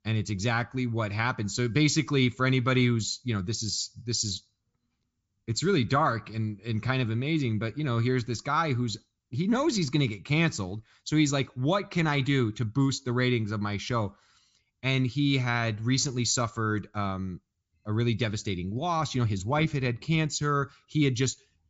and it's exactly what happened so basically for anybody who's you know this is this is it's really dark and and kind of amazing but you know here's this guy who's he knows he's going to get canceled so he's like what can I do to boost the ratings of my show and he had recently suffered um a really devastating loss you know his wife had had cancer he had just